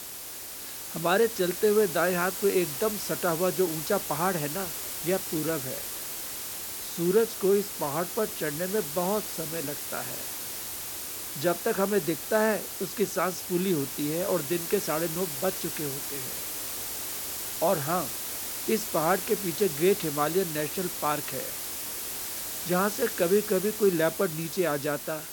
हमारे चलते हुए दाएं हाथ को एकदम सटा हुआ जो ऊंचा पहाड़ है ना यह पूरब है सूरज को इस पहाड़ पर चढ़ने में बहुत समय लगता है जब तक हमें दिखता है उसकी सांस फूली होती है और दिन के साढ़े नौ बज चुके होते हैं और हाँ इस पहाड़ के पीछे ग्रेट हिमालयन नेशनल पार्क है जहाँ से कभी कभी कोई लेपर नीचे आ जाता